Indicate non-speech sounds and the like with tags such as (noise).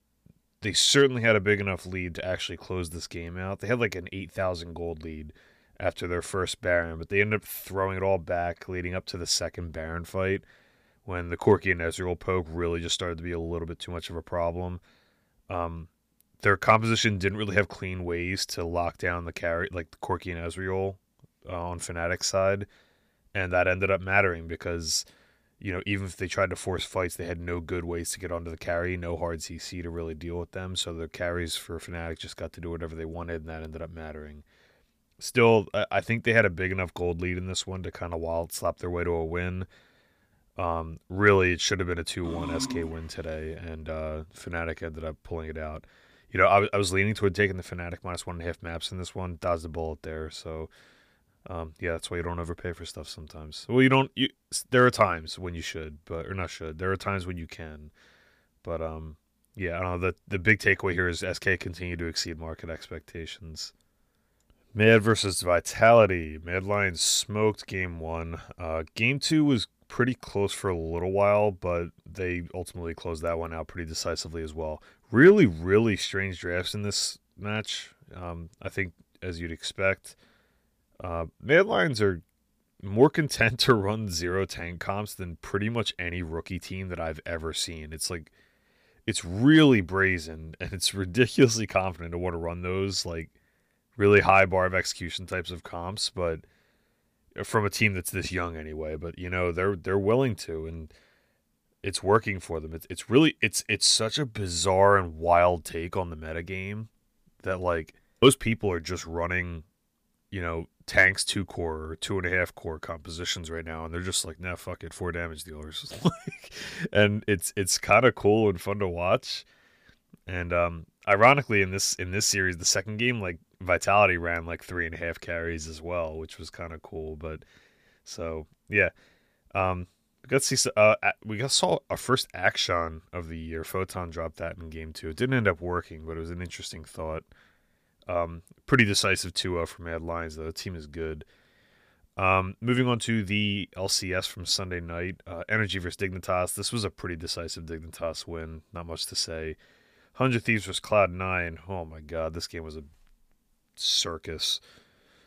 they certainly had a big enough lead to actually close this game out. They had like an 8,000 gold lead. After their first Baron, but they ended up throwing it all back, leading up to the second Baron fight, when the Corki and Ezreal poke really just started to be a little bit too much of a problem. Um, their composition didn't really have clean ways to lock down the carry, like the Corki and Ezreal uh, on Fnatic's side, and that ended up mattering because, you know, even if they tried to force fights, they had no good ways to get onto the carry, no hard CC to really deal with them. So the carries for Fnatic just got to do whatever they wanted, and that ended up mattering. Still I think they had a big enough gold lead in this one to kinda of wild slap their way to a win. Um really it should have been a two one SK win today and uh Fnatic ended up pulling it out. You know, I, I was leaning toward taking the Fnatic minus one and a half maps in this one, does the bullet there, so um yeah, that's why you don't overpay for stuff sometimes. Well you don't you, there are times when you should, but or not should. There are times when you can. But um yeah, I know the, the big takeaway here is SK continue to exceed market expectations. Mad versus Vitality. Mad Lions smoked game one. Uh game two was pretty close for a little while, but they ultimately closed that one out pretty decisively as well. Really, really strange drafts in this match. Um, I think as you'd expect. Uh Mad Lions are more content to run zero tank comps than pretty much any rookie team that I've ever seen. It's like it's really brazen and it's ridiculously confident to want to run those like. Really high bar of execution types of comps, but from a team that's this young anyway. But you know they're they're willing to, and it's working for them. It's it's really it's it's such a bizarre and wild take on the meta game that like most people are just running, you know, tanks two core or two and a half core compositions right now, and they're just like, nah, fuck it, four damage dealers. Like, (laughs) and it's it's kind of cool and fun to watch, and um ironically in this in this series the second game like vitality ran like three and a half carries as well which was kind of cool but so yeah um we got see, uh, we got saw our first action of the year photon dropped that in game two It didn't end up working but it was an interesting thought um pretty decisive two for mad lions though the team is good um moving on to the lcs from sunday night uh, energy versus dignitas this was a pretty decisive dignitas win not much to say Hundred Thieves vs Cloud9. Oh my God, this game was a circus.